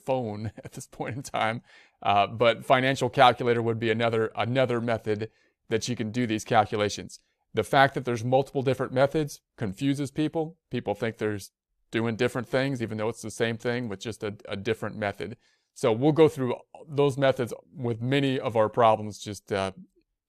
phone at this point in time uh, but financial calculator would be another another method that you can do these calculations the fact that there's multiple different methods confuses people people think there's doing different things even though it's the same thing with just a, a different method so, we'll go through those methods with many of our problems. Just uh,